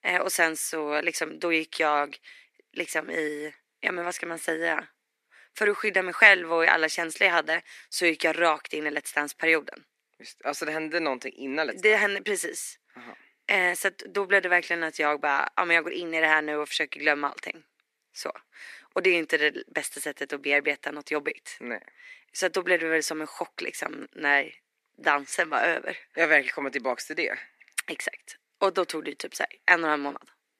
Och sen så, liksom, då gick jag liksom i, ja men vad ska man säga För att skydda mig själv och alla känslor jag hade, så gick jag rakt in i Let's perioden Alltså det hände någonting innan Let's Det hände, precis Aha. Eh, så att då blev det verkligen att jag bara, ja ah, men jag går in i det här nu och försöker glömma allting. Så. Och det är ju inte det bästa sättet att bearbeta något jobbigt. Nej. Så att då blev det väl som en chock liksom när dansen var över. Jag vill verkligen komma tillbaka till det. Exakt, och då tog det typ så här, en och en månad.